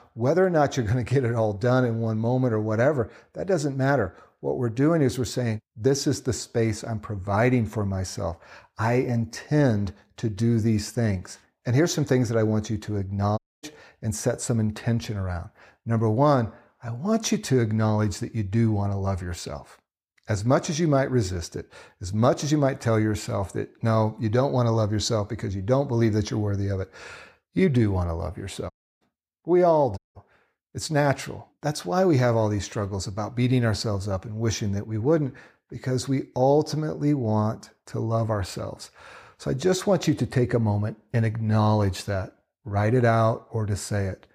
whether or not you're going to get it all done in one moment or whatever, that doesn't matter. What we're doing is we're saying, this is the space I'm providing for myself. I intend to do these things. And here's some things that I want you to acknowledge and set some intention around. Number one, I want you to acknowledge that you do want to love yourself. As much as you might resist it, as much as you might tell yourself that, no, you don't want to love yourself because you don't believe that you're worthy of it, you do want to love yourself. We all do. It's natural. That's why we have all these struggles about beating ourselves up and wishing that we wouldn't, because we ultimately want to love ourselves. So I just want you to take a moment and acknowledge that, write it out or to say it,